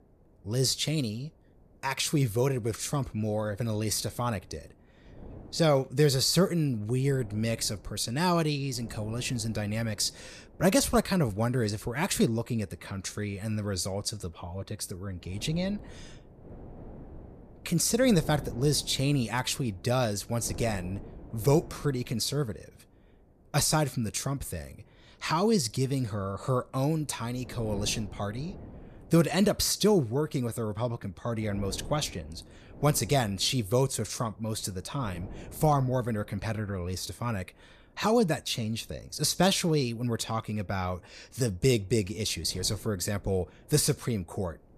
Liz Cheney actually voted with Trump more than Elise Stefanik did. So, there's a certain weird mix of personalities and coalitions and dynamics. But I guess what I kind of wonder is if we're actually looking at the country and the results of the politics that we're engaging in, considering the fact that Liz Cheney actually does, once again, vote pretty conservative, aside from the Trump thing, how is giving her her own tiny coalition party? they would end up still working with the republican party on most questions once again she votes with trump most of the time far more than her competitor Lee stefanik how would that change things especially when we're talking about the big big issues here so for example the supreme court